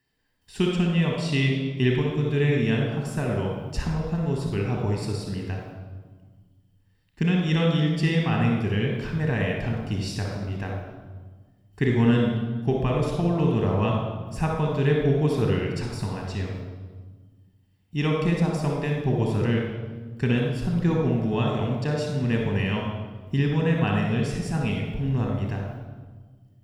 수촌이 역시 일본군들에 의한 학살로 참혹한 모습을 하고 있었습니다. 그는 이런 일제의 만행들을 카메라에 담기 시작합니다. 그리고는 곧바로 서울로 돌아와 사건들의 보고서를 작성하지요. 이렇게 작성된 보고서를 그는 선교본부와 영자신문에 보내어 일본의 만행을 세상에 폭로합니다.